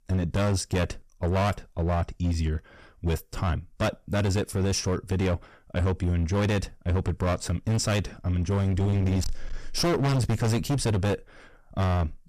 And it does get a lot, a lot easier with time. But that is it for this short video. I hope you enjoyed it. I hope it brought some insight. I'm enjoying doing these short ones because it keeps it a bit, uh,